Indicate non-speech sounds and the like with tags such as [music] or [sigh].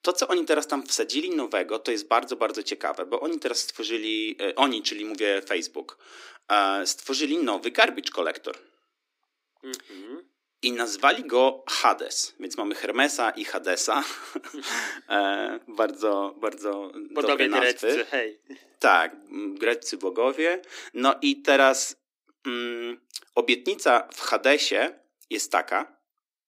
to, co oni teraz tam wsadzili nowego, to jest bardzo, bardzo ciekawe, bo oni teraz stworzyli, e, oni, czyli mówię Facebook, stworzyli nowy garbage kolektor. Mm-hmm. I nazwali go Hades. Więc mamy Hermesa i Hadesa. Mm-hmm. [laughs] e, bardzo bardzo dobre nazwy. Tak, greccy bogowie. No i teraz mm, obietnica w Hadesie jest taka,